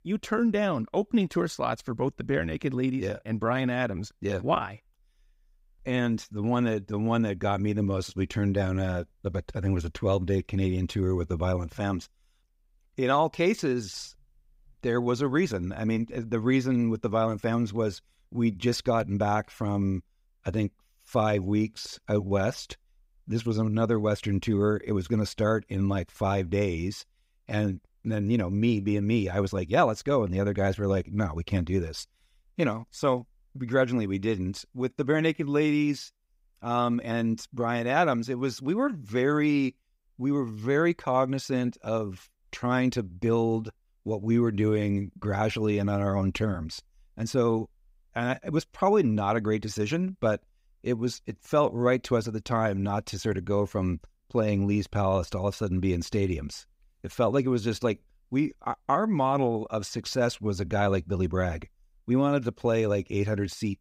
you turned down opening tour slots for both the Bare Naked Ladies yeah. and Brian Adams. Yeah. Why? And the one that the one that got me the most we turned down a, a, I think it was a twelve day Canadian tour with the Violent Femmes. In all cases, there was a reason. I mean, the reason with the Violent Femmes was we'd just gotten back from I think five weeks out west. This was another Western tour. It was going to start in like five days. And then, you know, me being me, I was like, yeah, let's go. And the other guys were like, no, we can't do this. You know, so begrudgingly, we didn't. With the Bare Naked Ladies and Brian Adams, it was, we were very, we were very cognizant of trying to build what we were doing gradually and on our own terms. And so it was probably not a great decision, but. It was, it felt right to us at the time, not to sort of go from playing Lee's Palace to all of a sudden be in stadiums. It felt like it was just like, we, our model of success was a guy like Billy Bragg. We wanted to play like 800 seat